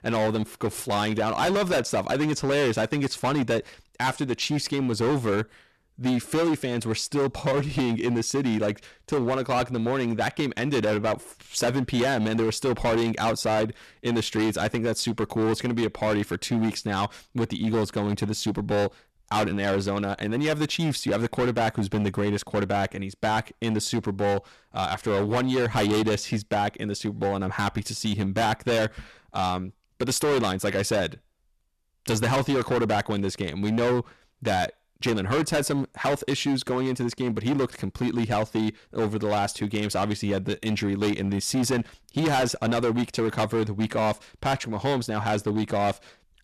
and all of them go flying down. I love that stuff. I think it's hilarious. I think it's funny that after the Chiefs game was over. The Philly fans were still partying in the city like till one o'clock in the morning. That game ended at about 7 p.m., and they were still partying outside in the streets. I think that's super cool. It's going to be a party for two weeks now with the Eagles going to the Super Bowl out in Arizona. And then you have the Chiefs. You have the quarterback who's been the greatest quarterback, and he's back in the Super Bowl uh, after a one year hiatus. He's back in the Super Bowl, and I'm happy to see him back there. Um, but the storylines, like I said, does the healthier quarterback win this game? We know that. Jalen Hurts had some health issues going into this game, but he looked completely healthy over the last two games. Obviously, he had the injury late in the season. He has another week to recover the week off. Patrick Mahomes now has the week off.